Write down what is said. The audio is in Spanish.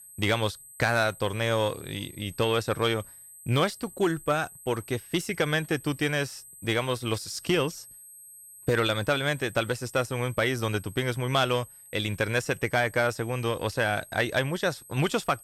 digamos, cada torneo y, y todo ese rollo. No es tu culpa porque físicamente tú tienes, digamos, los skills, pero lamentablemente tal vez estás en un país donde tu ping es muy malo, el internet se te cae cada segundo. O sea, hay, hay muchas, muchos